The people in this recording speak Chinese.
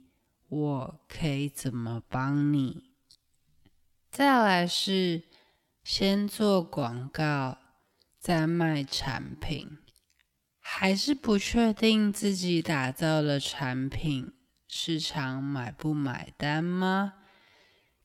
，我可以怎么帮你？再来是先做广告再卖产品，还是不确定自己打造的产品市场买不买单吗